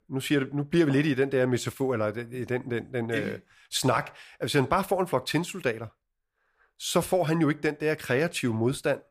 nu, siger, nu bliver vi lidt i den der misofo, eller i den, den, den, den øh. Øh, snak, hvis han bare får en flok tindsoldater, så får han jo ikke den der kreative modstand